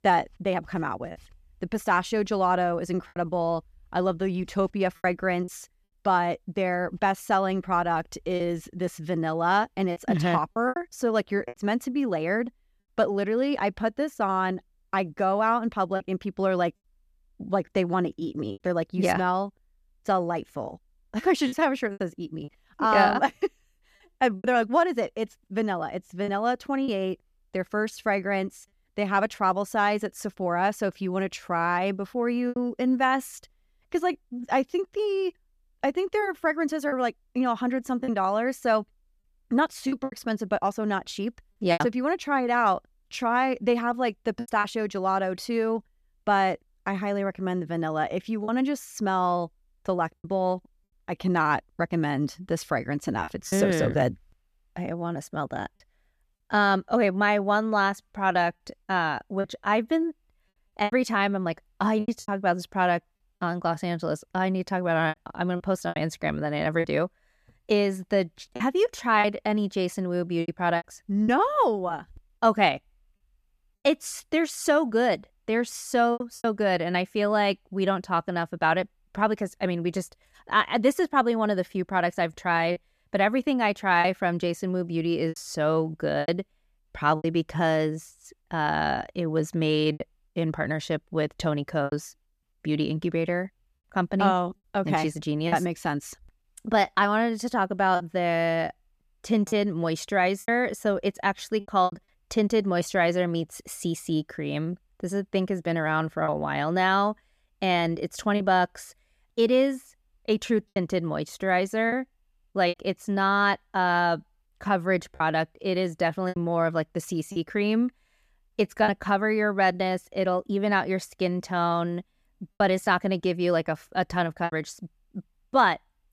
That they have come out with. The pistachio gelato is incredible. I love the Utopia fragrance, but their best selling product is this vanilla and it's a mm-hmm. topper. So, like, you're, it's meant to be layered, but literally, I put this on, I go out in public, and people are like, like, they wanna eat me. They're like, you yeah. smell delightful. Like, I should just have a shirt that says eat me. Um, yeah. but they're like, what is it? It's vanilla. It's vanilla 28, their first fragrance. They have a travel size at Sephora, so if you want to try before you invest, because like I think the, I think their fragrances are like you know a hundred something dollars, so not super expensive, but also not cheap. Yeah. So if you want to try it out, try. They have like the pistachio gelato too, but I highly recommend the vanilla. If you want to just smell delectable, I cannot recommend this fragrance enough. It's mm. so so good. I want to smell that. Um, Okay, my one last product, uh, which I've been every time I'm like, oh, I need to talk about this product on Los Angeles. Oh, I need to talk about it. On, I'm going to post it on my Instagram, and then I never do. Is the have you tried any Jason Wu beauty products? No. Okay. It's they're so good. They're so, so good. And I feel like we don't talk enough about it, probably because I mean, we just I, this is probably one of the few products I've tried. But everything I try from Jason Moo Beauty is so good, probably because uh, it was made in partnership with Tony Coe's beauty incubator company. Oh, okay. And she's a genius. That makes sense. But I wanted to talk about the tinted moisturizer. So it's actually called Tinted Moisturizer Meets CC Cream. This, is, I think, has been around for a while now. And it's 20 bucks. It is a true tinted moisturizer. Like, it's not a coverage product. It is definitely more of like the CC cream. It's gonna cover your redness. It'll even out your skin tone, but it's not gonna give you like a a ton of coverage. But